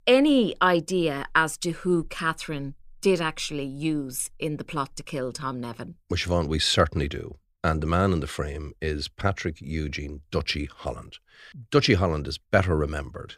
any idea as to who Catherine did actually use in the plot to kill Tom Nevin? Well, Siobhan, we certainly do. And the man in the frame is Patrick Eugene Dutchy Holland. Dutchy Holland is better remembered